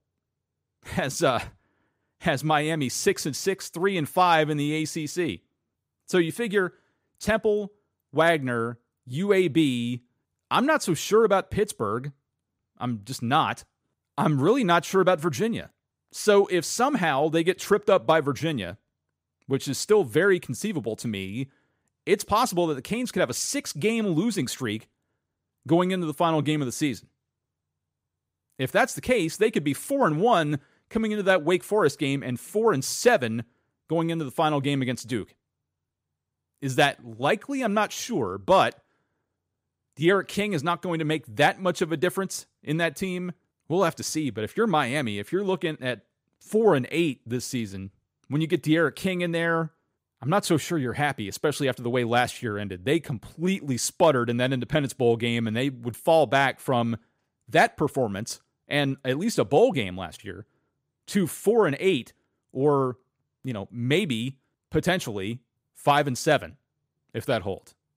has uh, has Miami 6 and 6 3 and 5 in the ACC. So you figure Temple, Wagner, UAB, I'm not so sure about Pittsburgh. I'm just not I'm really not sure about Virginia. So if somehow they get tripped up by Virginia, which is still very conceivable to me, it's possible that the Canes could have a 6 game losing streak going into the final game of the season. If that's the case, they could be 4 and 1 coming into that wake forest game and four and seven going into the final game against duke. is that likely? i'm not sure, but the eric king is not going to make that much of a difference in that team. we'll have to see. but if you're miami, if you're looking at four and eight this season, when you get the eric king in there, i'm not so sure you're happy, especially after the way last year ended. they completely sputtered in that independence bowl game, and they would fall back from that performance and at least a bowl game last year to 4 and 8 or you know maybe potentially 5 and 7 if that holds.